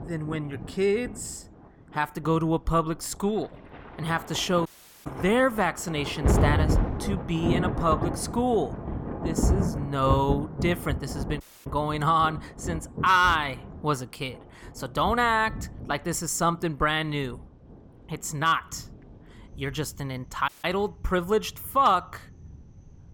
than when your kids have to go to a public school and have to show their vaccination status to be in a public school. This is no different. This has been going on since I was a kid. So don't act like this is something brand new. It's not. You're just an entitled, privileged fuck